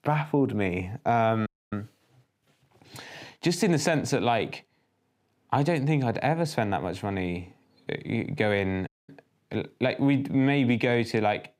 baffled me um, just in the sense that like I don't think I'd ever spend that much money go in like we'd maybe go to like